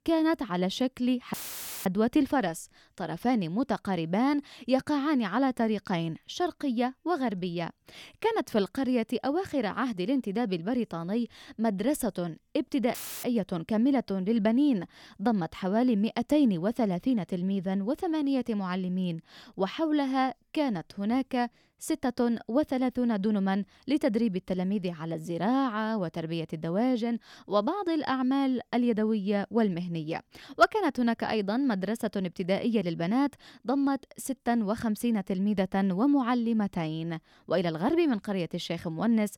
كانت على شكل حدوة الفرس، طرفان متقاربان يقعان على طريقين شرقية وغربية. كانت في القرية أواخر عهد الانتداب البريطاني مدرسة ابتدائية كاملة للبنين، ضمت حوالي 230 تلميذا وثمانية معلمين. وحولها كانت هناك 36 دنما لتدريب التلاميذ على الزراعة وتربية الدواجن وبعض الأعمال اليدوية والمهنية وكانت هناك ايضا مدرسة ابتدائية للبنات ضمت 56 تلميذة ومعلمتين والى الغرب من قرية الشيخ مونس